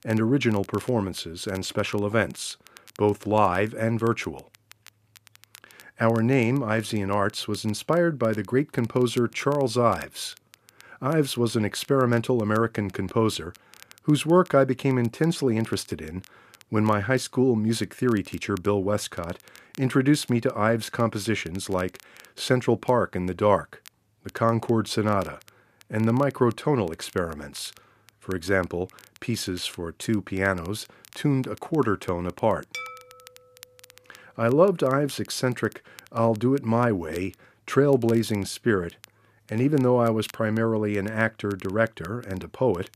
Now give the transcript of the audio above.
and original performances and special events both live and virtual our name ivesian arts was inspired by the great composer charles ives ives was an experimental american composer whose work i became intensely interested in when my high school music theory teacher bill westcott Introduced me to Ives' compositions like Central Park in the Dark, the Concord Sonata, and the microtonal experiments, for example, pieces for two pianos tuned a quarter tone apart. I loved Ives' eccentric, I'll do it my way, trailblazing spirit, and even though I was primarily an actor director and a poet,